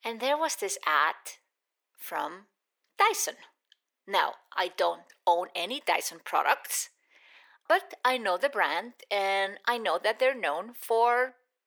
And there was this ad from Dyson. Now, I don't own any Dyson products, but I know the brand and I know that they're known for